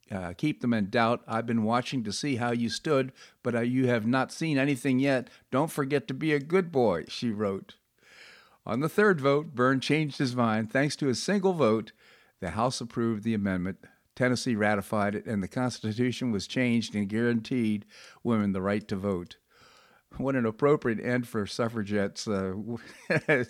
uh, keep them in doubt. I've been watching to see how you stood, but uh, you have not seen anything yet. Don't forget to be a good boy, she wrote. On the third vote, Byrne changed his mind. Thanks to a single vote, the House approved the amendment. Tennessee ratified it, and the Constitution was changed and guaranteed women the right to vote. What an appropriate end for suffragettes uh, the,